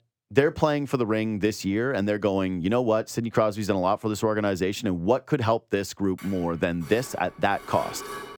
they're playing for the ring this year and they're going, you know what? Sidney Crosby's done a lot for this organization. And what could help this group more than this at that cost?